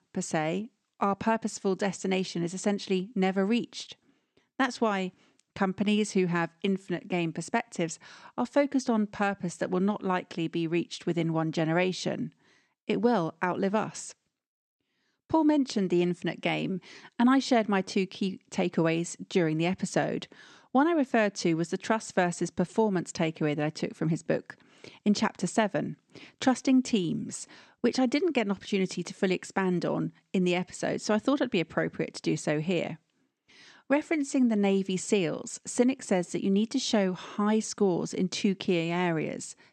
per se. Our purposeful destination is essentially never reached. That's why companies who have infinite game perspectives are focused on purpose that will not likely be reached within one generation. It will outlive us. Paul mentioned the infinite game, and I shared my two key takeaways during the episode. One I referred to was the trust versus performance takeaway that I took from his book. In Chapter 7, Trusting Teams, which I didn't get an opportunity to fully expand on in the episode, so I thought it'd be appropriate to do so here. Referencing the Navy SEALs, Cynic says that you need to show high scores in two key areas